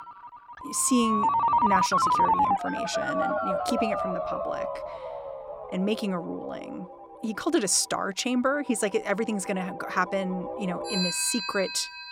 seeing, national security information and you know keeping it from the public and making a ruling. He called it a star chamber. He's like everything's going to happen, you know, in this secret